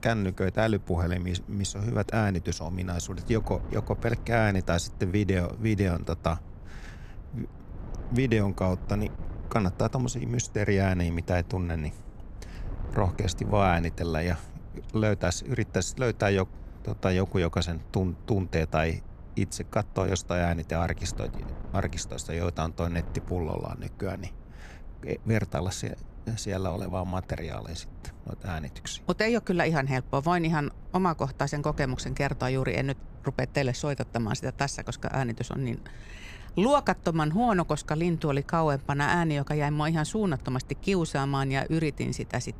kännyköitä, älypuhelimia, missä on hyvät äänitysominaisuudet, joko, joko pelkkä ääni tai sitten video, videon, tota, videon kautta, niin kannattaa tuommoisia mysteeriääniä, mitä ei tunne, niin rohkeasti vaan äänitellä ja löytäisi, yrittäisi löytää joku, joka sen tuntee tai itse katsoo jostain äänitearkistoista, arkistoista, joita on tuo nettipullolla nykyään, niin vertailla se siellä olevaa materiaalia sitten, noita äänityksiä. Mutta ei ole kyllä ihan helppoa. Voin ihan omakohtaisen kokemuksen kertoa juuri. En nyt rupea teille soitattamaan sitä tässä, koska äänitys on niin luokattoman huono, koska lintu oli kauempana ääni, joka jäi mua ihan suunnattomasti kiusaamaan. Ja yritin sitä